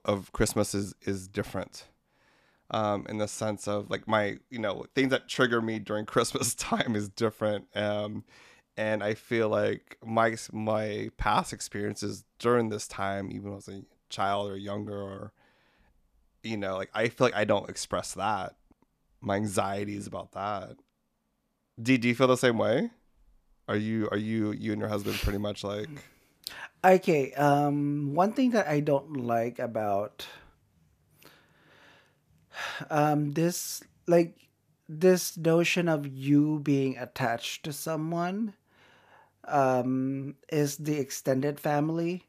of christmas is is different um, in the sense of like my you know things that trigger me during christmas time is different um and i feel like my, my past experiences during this time even when i was a child or younger or you know like i feel like i don't express that my anxiety is about that do, do you feel the same way are you are you you and your husband pretty much like okay um one thing that i don't like about um, this like this notion of you being attached to someone um is the extended family